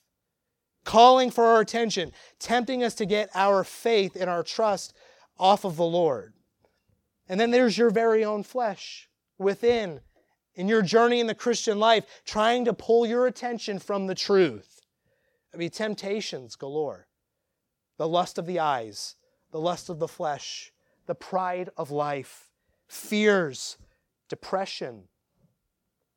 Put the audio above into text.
Calling for our attention, tempting us to get our faith and our trust off of the Lord. And then there's your very own flesh within, in your journey in the Christian life, trying to pull your attention from the truth be temptations, galore, the lust of the eyes, the lust of the flesh, the pride of life, fears, depression,